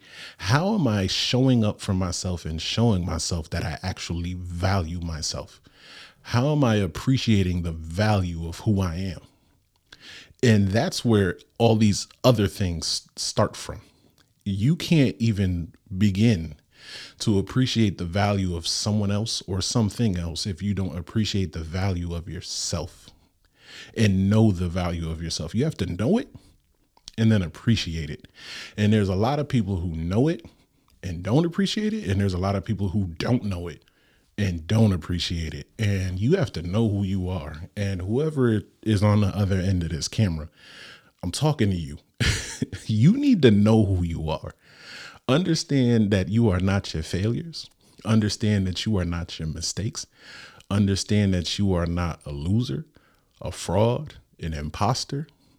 How am I showing up for myself and showing myself that I actually? Value myself? How am I appreciating the value of who I am? And that's where all these other things start from. You can't even begin to appreciate the value of someone else or something else if you don't appreciate the value of yourself and know the value of yourself. You have to know it and then appreciate it. And there's a lot of people who know it and don't appreciate it. And there's a lot of people who don't know it. And don't appreciate it. And you have to know who you are. And whoever is on the other end of this camera, I'm talking to you. you need to know who you are. Understand that you are not your failures. Understand that you are not your mistakes. Understand that you are not a loser, a fraud, an imposter.